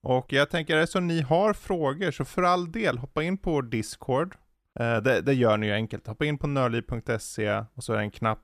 och jag tänker det är så att ni har frågor så för all del hoppa in på vår Discord. Det, det gör ni ju enkelt. Hoppa in på nörli.se och så är det en knapp